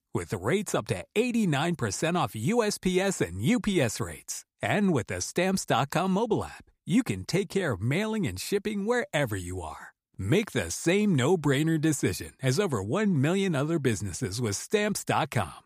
With rates up to 89% off USPS and UPS rates. And with the Stamps.com mobile app, you can take care of mailing and shipping wherever you are. Make the same no brainer decision as over 1 million other businesses with Stamps.com.